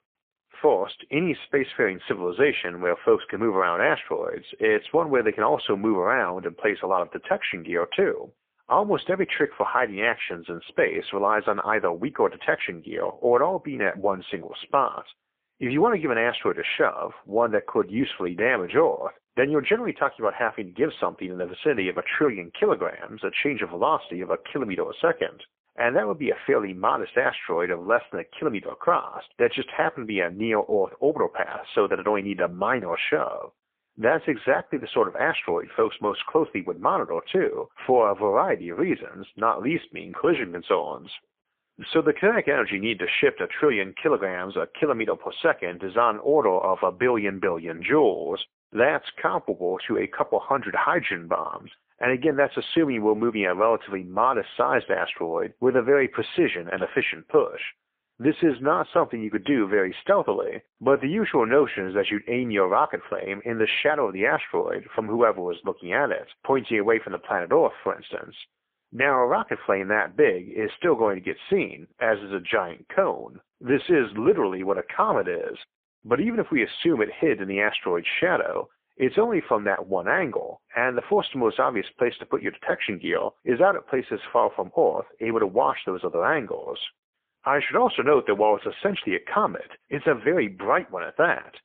first any spacefaring civilization where folks can move around asteroids it's one where they can also move around and place a lot of detection gear too almost every trick for hiding actions in space relies on either weak or detection gear or it all being at one single spot if you want to give an asteroid a shove, one that could usefully damage Earth, then you're generally talking about having to give something in the vicinity of a trillion kilograms a change of velocity of a kilometer a second. And that would be a fairly modest asteroid of less than a kilometer across that just happened to be a near Earth orbital path so that it only needed a minor shove. That's exactly the sort of asteroid folks most closely would monitor too, for a variety of reasons, not least being collision concerns. So the kinetic energy needed to shift a trillion kilograms a kilometer per second is on order of a billion billion joules. That's comparable to a couple hundred hydrogen bombs. And again, that's assuming we're moving a relatively modest-sized asteroid with a very precision and efficient push. This is not something you could do very stealthily. But the usual notion is that you'd aim your rocket flame in the shadow of the asteroid from whoever was looking at it, pointing away from the planet Earth, for instance. Now, a rocket flame that big is still going to get seen, as is a giant cone. This is literally what a comet is. But even if we assume it hid in the asteroid's shadow, it's only from that one angle, and the first and most obvious place to put your detection gear is out at places far from Earth able to watch those other angles. I should also note that while it's essentially a comet, it's a very bright one at that.